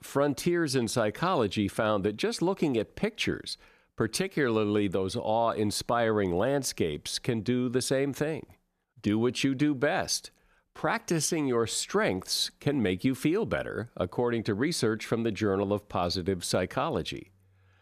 Frontiers in Psychology found that just looking at pictures, particularly those awe inspiring landscapes, can do the same thing. Do what you do best. Practicing your strengths can make you feel better, according to research from the Journal of Positive Psychology.